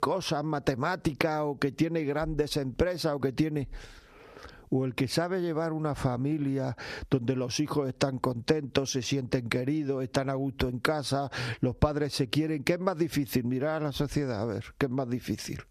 cosas, matemáticas, o que tiene grandes empresas, o que tiene, o el que sabe llevar una familia donde los hijos están contentos, se sienten queridos, están a gusto en casa, los padres se quieren. ¿Qué es más difícil? Mirar a la sociedad, a ver, ¿qué es más difícil?